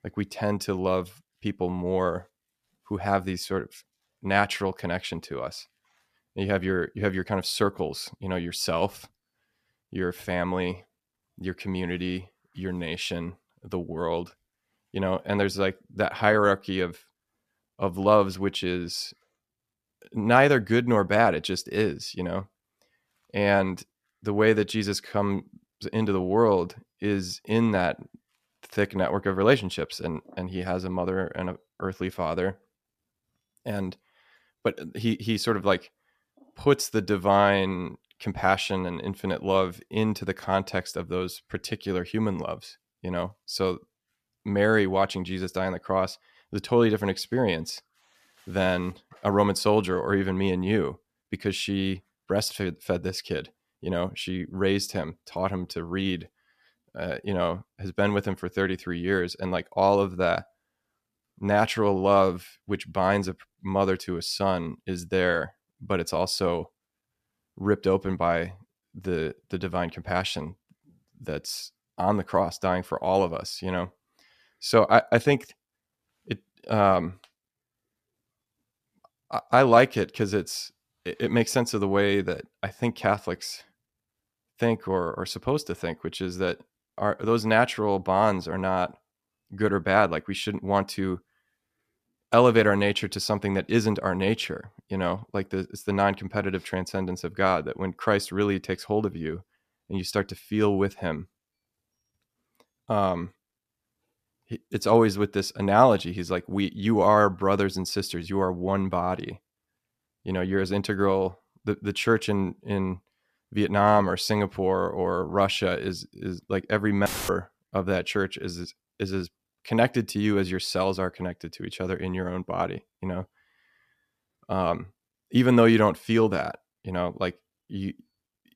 like we tend to love people more who have these sort of, natural connection to us. You have your you have your kind of circles, you know, yourself, your family, your community, your nation, the world, you know, and there's like that hierarchy of of loves which is neither good nor bad, it just is, you know. And the way that Jesus comes into the world is in that thick network of relationships and and he has a mother and an earthly father. And but he, he sort of like puts the divine compassion and infinite love into the context of those particular human loves, you know? So, Mary watching Jesus die on the cross is a totally different experience than a Roman soldier or even me and you because she breastfed fed this kid, you know? She raised him, taught him to read, uh, you know, has been with him for 33 years. And like all of that, natural love which binds a mother to a son is there but it's also ripped open by the the divine compassion that's on the cross dying for all of us you know so i i think it um i, I like it because it's it, it makes sense of the way that i think catholics think or are supposed to think which is that our those natural bonds are not good or bad like we shouldn't want to elevate our nature to something that isn't our nature you know like the, it's the non-competitive transcendence of god that when christ really takes hold of you and you start to feel with him um it's always with this analogy he's like we you are brothers and sisters you are one body you know you're as integral the, the church in in vietnam or singapore or russia is is like every member of that church is is is as Connected to you as your cells are connected to each other in your own body, you know. Um, even though you don't feel that, you know, like you,